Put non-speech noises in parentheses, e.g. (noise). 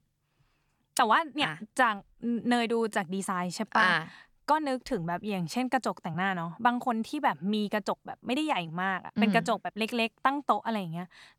มแต่ว่าเนี่ยจากเนยดูจากดีไซน์ใช่ป่ะก็น (randomly mountainerek) ึกถึงแบบอย่างเช่นกระจกแต่งหน้าเนาะบางคนที่แบบมีกระจกแบบไม่ได้ใหญ่มากอะเป็นกระจกแบบเล็กๆตั้งโต๊ะอะไรอย่างเงี้ย